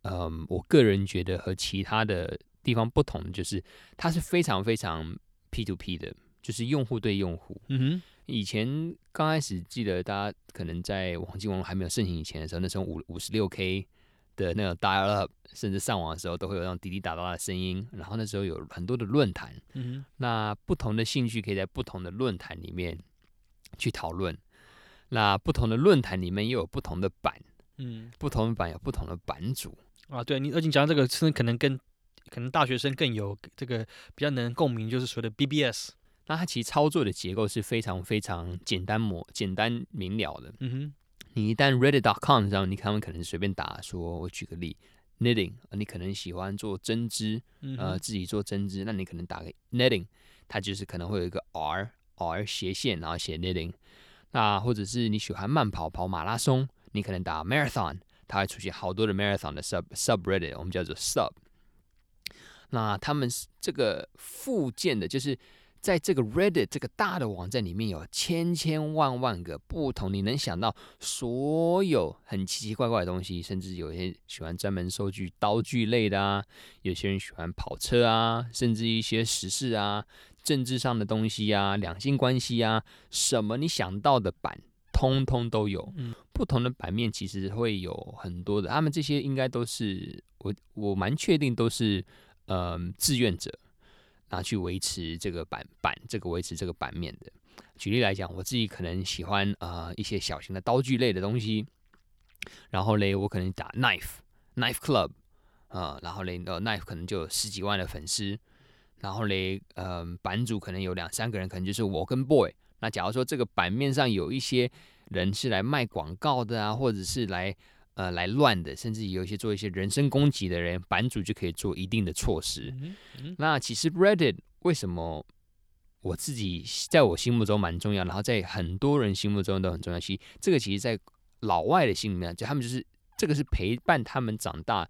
呃，我个人觉得和其他的地方不同，就是它是非常非常 P to P 的，就是用户对用户。嗯哼，以前刚开始记得，大家可能在黄金王还没有盛行以前的时候，那时候五五十六 K。的那种 d i 甚至上网的时候都会有那种滴滴答答的声音。然后那时候有很多的论坛、嗯，那不同的兴趣可以在不同的论坛里面去讨论。那不同的论坛里面又有不同的版，嗯，不同的版有不同的版主啊。对，你而且讲到这个，其实可能跟可能大学生更有这个比较能共鸣，就是所谓的 BBS。那它其实操作的结构是非常非常简单模、简单明了的，嗯哼。你一旦 Reddit.com 上，你可们可能随便打說，说我举个例，Knitting，你可能喜欢做针织，呃，自己做针织，那你可能打個 Knitting，它就是可能会有一个 r r 斜线，然后写 Knitting，那或者是你喜欢慢跑跑马拉松，你可能打 Marathon，它会出现好多的 Marathon 的 sub sub Reddit，我们叫做 sub，那他们这个附件的就是。在这个 Reddit 这个大的网站里面，有千千万万个不同，你能想到所有很奇奇怪怪的东西，甚至有些喜欢专门收据刀具类的啊，有些人喜欢跑车啊，甚至一些时事啊、政治上的东西啊、两性关系啊，什么你想到的版，通通都有。嗯，不同的版面其实会有很多的，他、啊、们这些应该都是我我蛮确定都是嗯、呃、志愿者。拿去维持这个版版这个维持这个版面的。举例来讲，我自己可能喜欢呃一些小型的刀具类的东西，然后嘞我可能打 knife knife club，、呃、然后嘞呃 knife 可能就有十几万的粉丝，然后嘞嗯、呃、版主可能有两三个人，可能就是我跟 boy。那假如说这个版面上有一些人是来卖广告的啊，或者是来呃，来乱的，甚至有一些做一些人身攻击的人，版主就可以做一定的措施。Mm-hmm. Mm-hmm. 那其实 Reddit 为什么我自己在我心目中蛮重要，然后在很多人心目中都很重要。其实这个其实在老外的心里面，就他们就是这个是陪伴他们长大